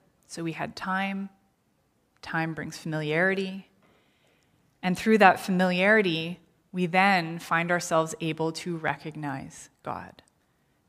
so we had time time brings familiarity and through that familiarity we then find ourselves able to recognize god